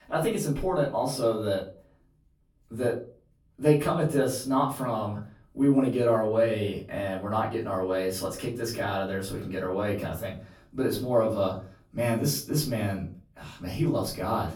And I think it's important also that that they come at this not from, we want to get our way and we're not getting our way, so let's kick this guy out of there so we can get our way, kind of thing. But it's more of a man, this this man, ugh, man, he loves God.